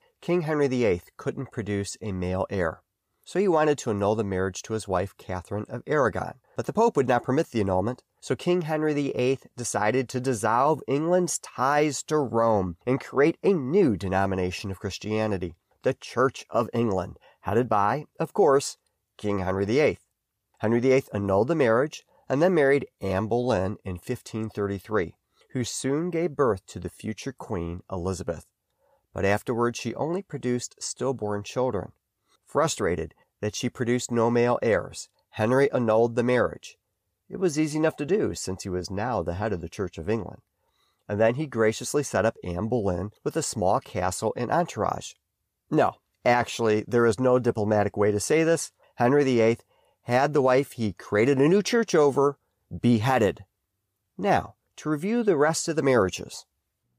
King Henry VIII couldn't produce a male heir, so he wanted to annul the marriage to his wife, Catherine of Aragon. But the Pope would not permit the annulment. So King Henry VIII decided to dissolve England's ties to Rome and create a new denomination of Christianity, the Church of England, headed by, of course, King Henry VIII. Henry VIII annulled the marriage and then married Anne Boleyn in 1533, who soon gave birth to the future Queen Elizabeth. But afterwards, she only produced stillborn children. Frustrated that she produced no male heirs, Henry annulled the marriage it was easy enough to do since he was now the head of the church of england and then he graciously set up anne boleyn with a small castle and entourage. no actually there is no diplomatic way to say this henry viii had the wife he created a new church over beheaded now to review the rest of the marriages.